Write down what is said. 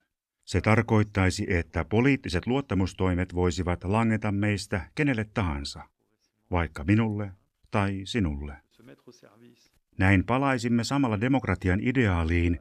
Se tarkoittaisi, että poliittiset luottamustoimet voisivat langeta meistä kenelle tahansa, vaikka minulle tai sinulle. Näin palaisimme samalla demokratian ideaaliin,